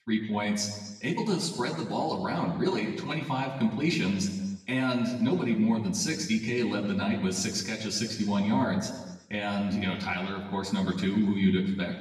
points able to spread the ball around really 25 completions and nobody more than six DK led the night with six catches 61 yards and you know Tyler of course number two who you'd